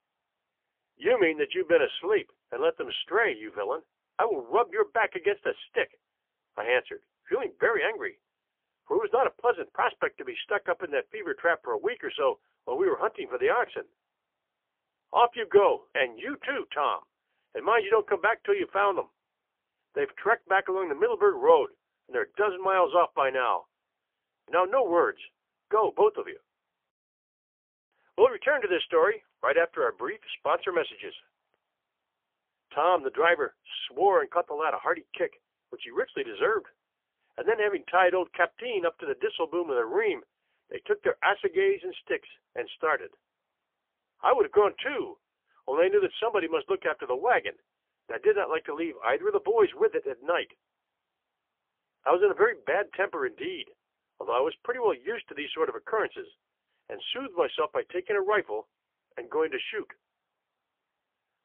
You mean that you've been asleep and let them stray, you villain? I will rub your back against a stick, I answered, feeling very angry, for it was not a pleasant prospect to be stuck up in that fever trap for a week or so while we were hunting for the oxen. Off you go, and you too, Tom. And mind you don't come back till you've found them. They've trekked back along the Middleburg Road, and they're a dozen miles off by now. Now, no words. Go, both of you. We'll return to this story right after our brief sponsor messages. Tom, the driver, swore and caught the lad a hearty kick, which he richly deserved. And then, having tied old Captain up to the dissel boom with a ream, they took their assigays and sticks and started. I would have gone too, only I knew that somebody must look after the wagon, and I did not like to leave either of the boys with it at night. I was in a very bad temper indeed, although I was pretty well used to these sort of occurrences, and soothed myself by taking a rifle and going to shoot.